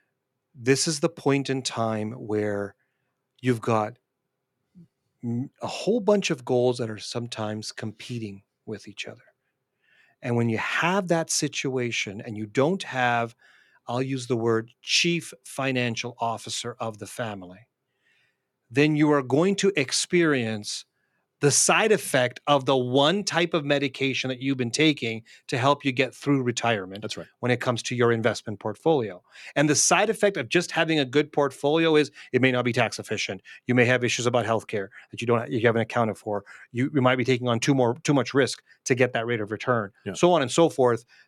This is the point in time where you've got a whole bunch of goals that are sometimes competing with each other. And when you have that situation and you don't have, I'll use the word, chief financial officer of the family, then you are going to experience. The side effect of the one type of medication that you've been taking to help you get through retirement—that's right. When it comes to your investment portfolio, and the side effect of just having a good portfolio is it may not be tax efficient. You may have issues about healthcare that you don't you haven't accounted for. You, you might be taking on too more too much risk to get that rate of return, yeah. so on and so forth.